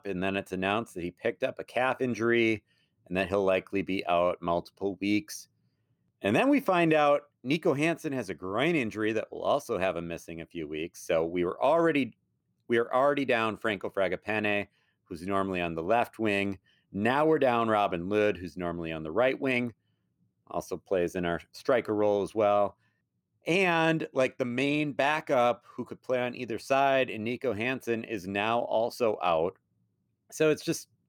And then it's announced that he picked up a calf injury and that he'll likely be out multiple weeks. And then we find out Nico Hansen has a groin injury that will also have him missing a few weeks. So we were already we are already down Franco Fragapane, who's normally on the left wing. Now we're down Robin Lud, who's normally on the right wing. Also plays in our striker role as well and like the main backup who could play on either side and Nico Hansen is now also out so it's just